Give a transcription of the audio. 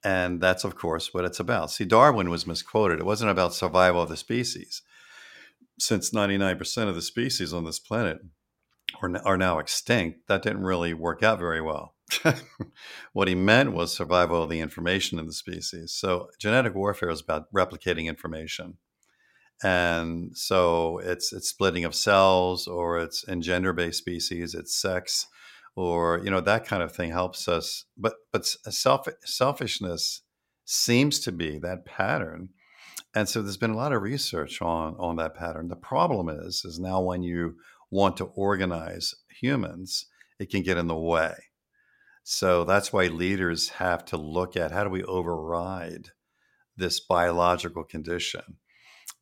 And that's, of course, what it's about. See, Darwin was misquoted. It wasn't about survival of the species. Since 99% of the species on this planet are, n- are now extinct, that didn't really work out very well. what he meant was survival of the information in the species so genetic warfare is about replicating information and so it's, it's splitting of cells or it's in gender-based species it's sex or you know that kind of thing helps us but but selfishness seems to be that pattern and so there's been a lot of research on on that pattern the problem is is now when you want to organize humans it can get in the way so that's why leaders have to look at how do we override this biological condition